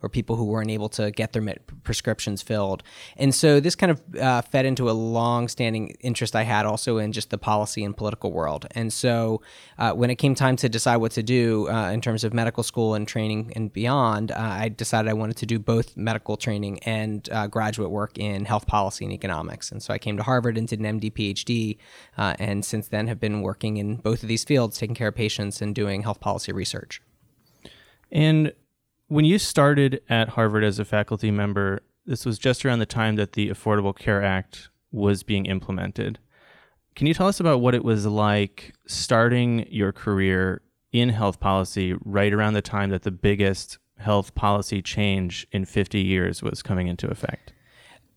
or people who weren't able to get their med- prescriptions filled and so this kind of uh, fed into a long-standing interest I had also in just the policy and political world and so uh, when it came time to decide what to do uh, in terms of medical school and training and beyond uh, I decided I wanted to do both medical training and uh, graduate work in health policy and economics and so I came to Harvard and did MD, PhD, uh, and since then have been working in both of these fields, taking care of patients and doing health policy research. And when you started at Harvard as a faculty member, this was just around the time that the Affordable Care Act was being implemented. Can you tell us about what it was like starting your career in health policy right around the time that the biggest health policy change in 50 years was coming into effect?